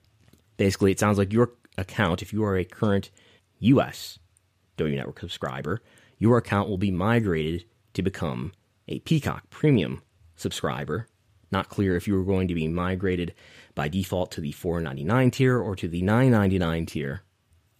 Basically, it sounds like your account, if you are a current US W Network subscriber, your account will be migrated to become a Peacock Premium subscriber. Not clear if you are going to be migrated by default to the four ninety nine tier or to the nine ninety nine tier,